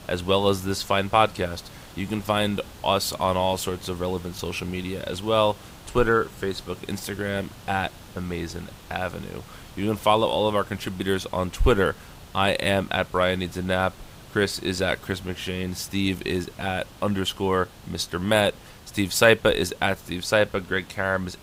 as well as this fine podcast. You can find us on all sorts of relevant social media as well Twitter, Facebook, Instagram, at Amazing Avenue. You can follow all of our contributors on Twitter. I am at Brian Needs a Nap. Chris is at Chris McShane. Steve is at underscore Mr. Met. Steve Saipa is at Steve Saipa. Greg Caram is